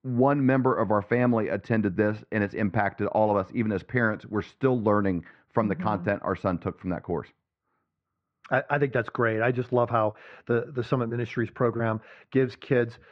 one member of our family attended this and it's impacted all of us. Even as parents, we're still learning from the mm-hmm. content our son took from that course. I, I think that's great. I just love how the, the Summit Ministries program gives kids